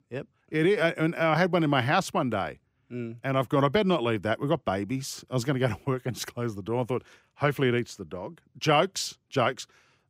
Yep, it. Is, and I had one in my house one day. Mm. And I've gone, I better not leave that. We've got babies. I was gonna to go to work and just close the door. I thought, hopefully it eats the dog. Jokes, jokes.